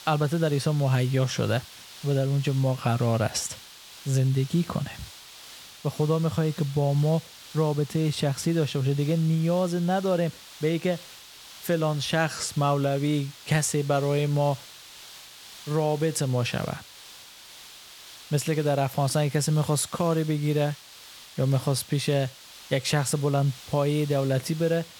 البته در ایسا مهیا شده و در اونجا ما قرار است زندگی کنه و خدا میخواهی که با ما رابطه شخصی داشته باشه دیگه نیاز نداریم به اینکه فلان شخص مولوی کسی برای ما رابطه ما شوه مثل که در افغانستان کسی میخواست کاری بگیره یا میخواست پیش یک شخص بلند پایی دولتی بره